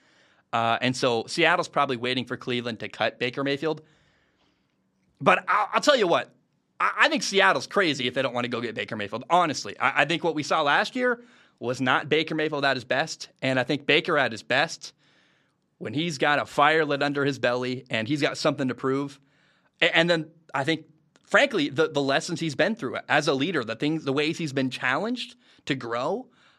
Uh, and so Seattle's probably waiting for Cleveland to cut Baker Mayfield. But I'll, I'll tell you what, I, I think Seattle's crazy if they don't want to go get Baker Mayfield, honestly. I, I think what we saw last year wasn't Baker Mayfield at his best, and I think Baker at his best when he's got a fire lit under his belly and he's got something to prove. And then I think frankly the the lessons he's been through as a leader, the things the ways he's been challenged to grow,